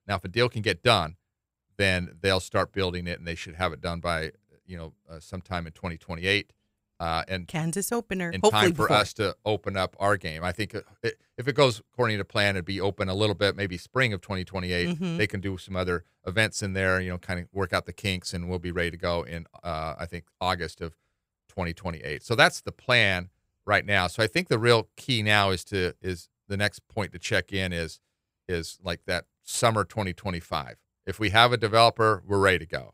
Now, if a deal can get done, then they'll start building it, and they should have it done by you know uh, sometime in twenty twenty eight, uh, and Kansas opener in Hopefully time for before. us to open up our game. I think it, if it goes according to plan, it'd be open a little bit, maybe spring of twenty twenty eight. They can do some other events in there, you know, kind of work out the kinks, and we'll be ready to go in. Uh, I think August of twenty twenty eight. So that's the plan right now. So I think the real key now is to is the next point to check in is, is like that summer 2025. If we have a developer, we're ready to go.